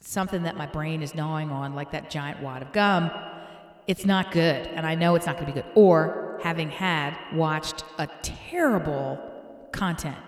something that my brain is gnawing on like that giant wad of gum, it's not good and I know it's not going to be good or having had watched a terrible content,